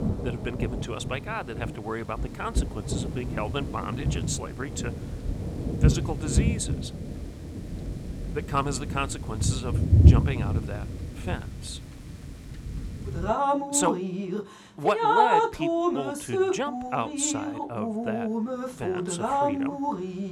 that have been given to us by God, that have to worry about the consequences of being held in bondage and slavery to physical diseases that come as the consequences of jumping out of that fence. So, what led people to jump outside of that fence of freedom